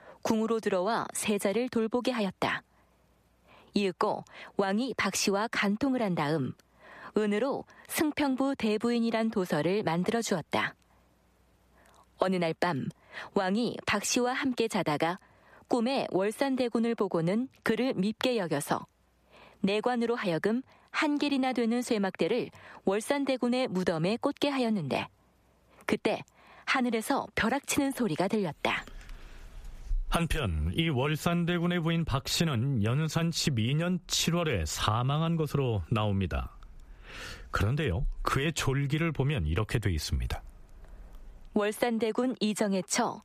궁으로 들어와 세자를 돌보게 하였다. 이윽고 왕이 박씨와 간통을 한 다음 은으로 승평부 대부인이란 도서를 만들어 주었다. 어느 날 밤, 왕이 박 씨와 함께 자다가 꿈에 월산대군을 보고는 그를 밉게 여겨서 내관으로 하여금 한 길이나 되는 쇠막대를 월산대군의 무덤에 꽂게 하였는데 그때 하늘에서 벼락치는 소리가 들렸다. 한편 이 월산대군의 부인 박 씨는 연산 12년 7월에 사망한 것으로 나옵니다. 그런데요, 그의 졸기를 보면 이렇게 돼 있습니다. 월산대군 이정에 처